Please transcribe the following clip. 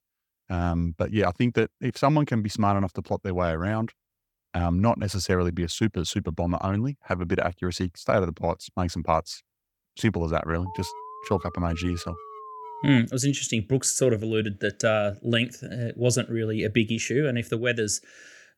Um, but yeah, I think that if someone can be smart enough to plot their way around, um, not necessarily be a super, super bomber only, have a bit of accuracy, stay out of the pots, make some parts. Simple as that, really. Just chalk up a major yourself. Mm, it was interesting. Brooks sort of alluded that uh, length uh, wasn't really a big issue, and if the weather's